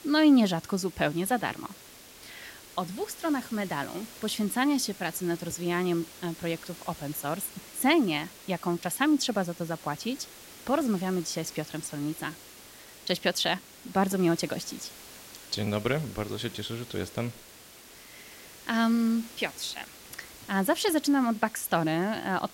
no, i nierzadko zupełnie za darmo. O dwóch stronach medalu poświęcania się pracy nad rozwijaniem projektów open source i cenie, jaką czasami trzeba za to zapłacić, porozmawiamy dzisiaj z Piotrem Solnica. Cześć, Piotrze, bardzo miło Cię gościć. Dzień dobry, bardzo się cieszę, że tu jestem. Um, Piotrze, zawsze zaczynam od backstory, od